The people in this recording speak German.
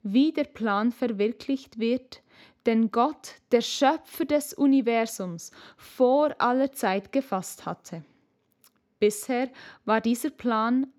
wie der Plan verwirklicht wird, den Gott, der Schöpfer des Universums, vor aller Zeit gefasst hatte. Bisher war dieser Plan